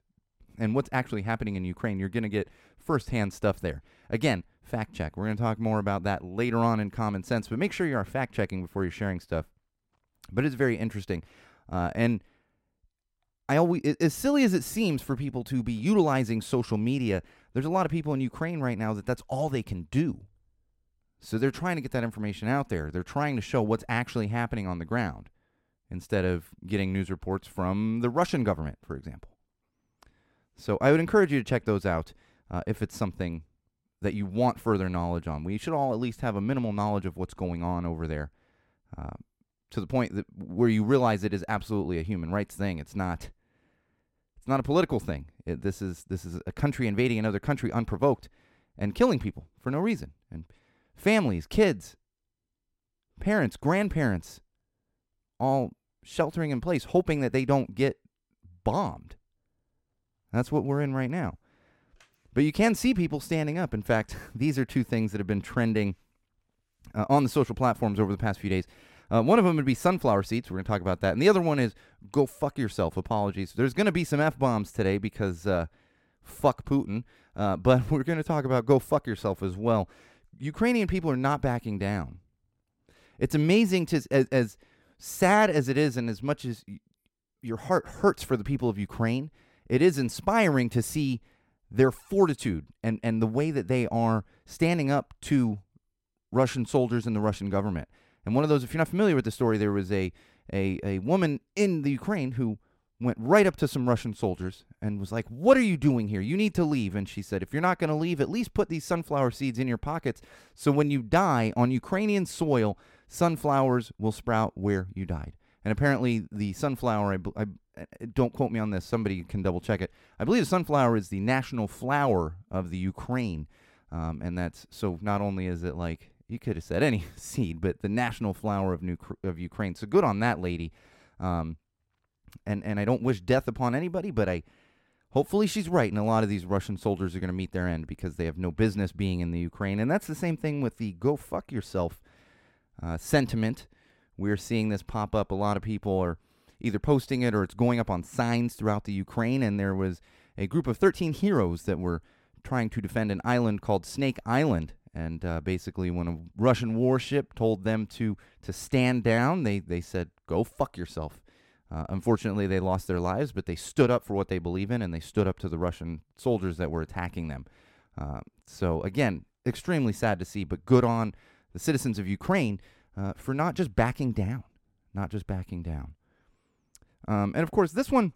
and what's actually happening in Ukraine, you're going to get firsthand stuff there. Again, fact check. We're going to talk more about that later on in common sense, but make sure you're fact checking before you're sharing stuff but it's very interesting. Uh, and i always, it, as silly as it seems for people to be utilizing social media, there's a lot of people in ukraine right now that that's all they can do. so they're trying to get that information out there. they're trying to show what's actually happening on the ground instead of getting news reports from the russian government, for example. so i would encourage you to check those out uh, if it's something that you want further knowledge on. we should all at least have a minimal knowledge of what's going on over there. Uh, to the point that where you realize it is absolutely a human rights thing. It's not. It's not a political thing. It, this is this is a country invading another country unprovoked, and killing people for no reason. And families, kids, parents, grandparents, all sheltering in place, hoping that they don't get bombed. And that's what we're in right now. But you can see people standing up. In fact, these are two things that have been trending uh, on the social platforms over the past few days. Uh, one of them would be sunflower seeds. we're going to talk about that. and the other one is, go fuck yourself, apologies. there's going to be some f-bombs today because uh, fuck putin. Uh, but we're going to talk about go fuck yourself as well. ukrainian people are not backing down. it's amazing to, as, as sad as it is and as much as you, your heart hurts for the people of ukraine, it is inspiring to see their fortitude and, and the way that they are standing up to russian soldiers and the russian government and one of those, if you're not familiar with the story, there was a, a a woman in the ukraine who went right up to some russian soldiers and was like, what are you doing here? you need to leave. and she said, if you're not going to leave, at least put these sunflower seeds in your pockets. so when you die on ukrainian soil, sunflowers will sprout where you died. and apparently the sunflower, i, I, I don't quote me on this, somebody can double-check it. i believe the sunflower is the national flower of the ukraine. Um, and that's so not only is it like, you could have said any seed but the national flower of New, of ukraine so good on that lady um, and, and i don't wish death upon anybody but i hopefully she's right and a lot of these russian soldiers are going to meet their end because they have no business being in the ukraine and that's the same thing with the go fuck yourself uh, sentiment we're seeing this pop up a lot of people are either posting it or it's going up on signs throughout the ukraine and there was a group of 13 heroes that were trying to defend an island called snake island and uh, basically, when a Russian warship told them to, to stand down, they, they said, go fuck yourself. Uh, unfortunately, they lost their lives, but they stood up for what they believe in and they stood up to the Russian soldiers that were attacking them. Uh, so, again, extremely sad to see, but good on the citizens of Ukraine uh, for not just backing down, not just backing down. Um, and of course, this one,